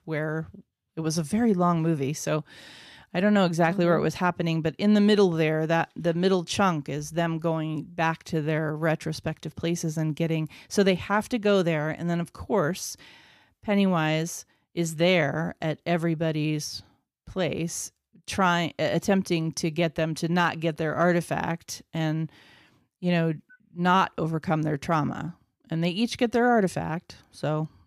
where. It was a very long movie. So I don't know exactly where it was happening, but in the middle there that the middle chunk is them going back to their retrospective places and getting so they have to go there and then of course Pennywise is there at everybody's place trying attempting to get them to not get their artifact and you know not overcome their trauma. And they each get their artifact, so